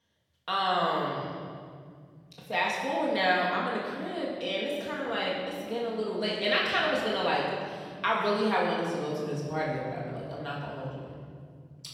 um, fast forward now, I'm in the crib and it's kind of like, it's getting a little late. And I kind of was going to, like, I really had wanted to go to this party or whatever. Like, I'm not going to hold you.